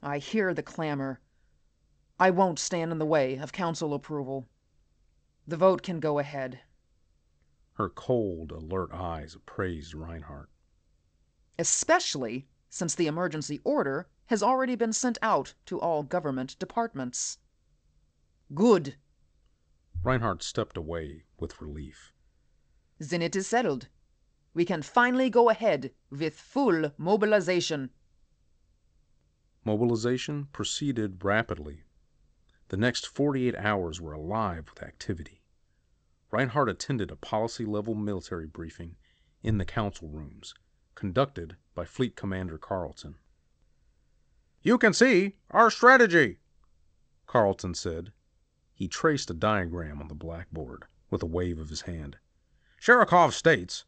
I hear the clamor. I won't stand in the way of council approval. The vote can go ahead. Her cold, alert eyes appraised Reinhardt. Especially since the emergency order. Has already been sent out to all government departments. Good. Reinhardt stepped away with relief. Then it is settled. We can finally go ahead with full mobilization. Mobilization proceeded rapidly. The next 48 hours were alive with activity. Reinhardt attended a policy level military briefing in the council rooms, conducted by Fleet Commander Carlton. You can see our strategy, Carlton said. He traced a diagram on the blackboard with a wave of his hand. Sherikov states